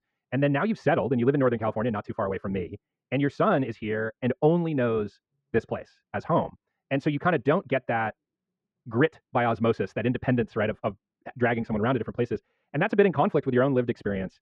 And then now you've settled and you live in Northern California, not too far away from me. And your son is here and only knows this place as home. And so you kind of don't get that grit by osmosis, that independence, right, of, of dragging someone around to different places. And that's a bit in conflict with your own lived experience.